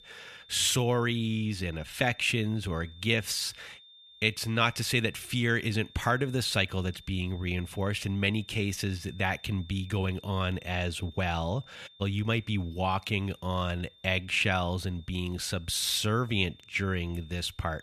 stories and affections or gifts. It's not to say that fear isn't part of the cycle that's being reinforced. In many cases, that can be going on as well. Well, you might be walking on eggshells and being subservient during this